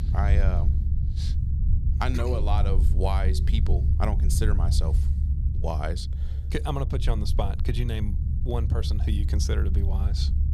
I, um, uh, I know a lot of wise people. I don't consider myself wise. Okay, I'm going to put you on the spot. Could you name one person who you consider to be wise?